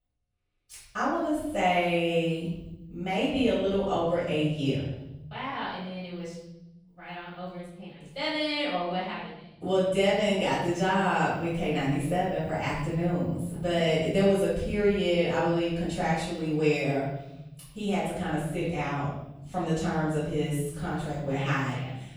I want to say maybe a little over a year. Wow. And then it was right on over to K97, or what happened next? Well, Devin got the job with K97 for afternoons, okay. but there was a period, I believe, contractually, where he had to kind of sit out. From the terms of his contract with high yeah.